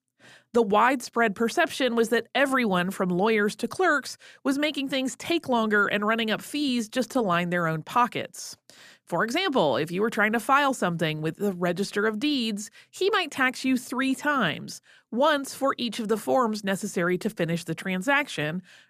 The widespread perception was that everyone, from lawyers to clerks, was making things take longer and running up fees just to line their own pockets. For example, if you were trying to file something with the Register of Deeds, he might tax you three times once for each of the forms necessary to finish the transaction,